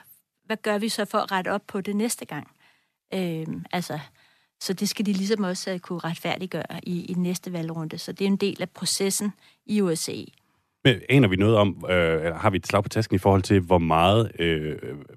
Hvad gør vi så for at rette op på det næste gang? Øhm, altså, så det skal de ligesom også kunne retfærdiggøre i, i næste valgrunde. Så det er en del af processen i USA. Men aner vi noget om, eller øh, har vi et slag på tasken i forhold til, hvor meget